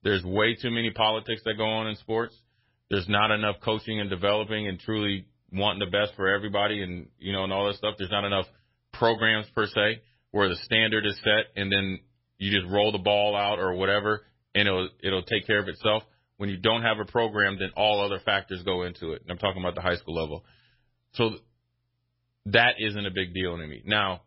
There's way too many politics that go on in sports. There's not enough coaching and developing and truly wanting the best for everybody and you know and all that stuff. There's not enough programs per se where the standard is set and then you just roll the ball out or whatever and it'll it'll take care of itself. When you don't have a program, then all other factors go into it. And I'm talking about the high school level. So that isn't a big deal to me. Now,